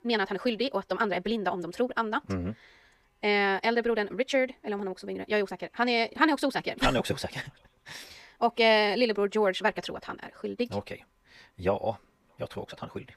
menar att han är skyldig och att de andra är blinda om de tror annat. Mm-hmm. Eh, Äldre brodern Richard Eller om han är också var yngre Jag är osäker Han är också osäker Han är också osäker, är också osäker. Och eh, lillebror George verkar tro att han är skyldig Okej okay. Ja Jag tror också att han är skyldig